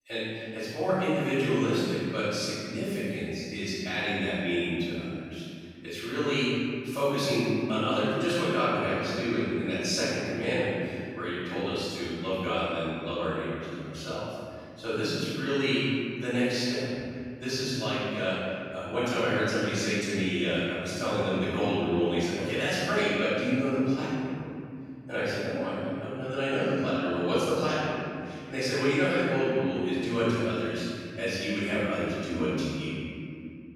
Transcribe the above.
and it's more individualistic, but significance is adding that meaning to others. It's really focusing on others just what god would have us do in in that second commandment where he told us to love god and then love our neighbors as ourself so this is really the next step this is like uh, uh, one time i heard somebody say to me uh, i was telling them the golden rule and they said okay that's great but do you know the platinum rule and i said no I, I don't know that i know the platinum rule what's the platinum rule and they said well you know how the golden rule is do unto others as you would have others do unto you